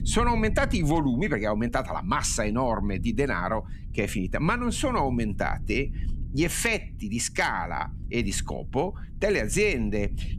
sono aumentati i volumi perché è aumentata la massa enorme di denaro, che è finita, ma non sono aumentati. Gli effetti di scala e di scopo delle aziende,